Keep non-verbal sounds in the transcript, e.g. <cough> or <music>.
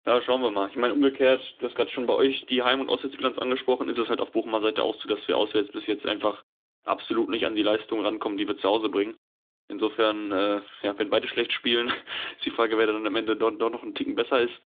Ja, schauen wir mal. Ich meine, umgekehrt, du hast gerade schon bei euch die Heim- und Auswärtsbilanz angesprochen. Ist es halt auf Buchenma Seite auch so, dass wir auswärts bis jetzt einfach absolut nicht an die Leistung rankommen, die wir zu Hause bringen. Insofern, äh, ja, wenn beide schlecht spielen, <laughs> ist die Frage, wer dann am Ende doch, doch noch ein Ticken besser ist.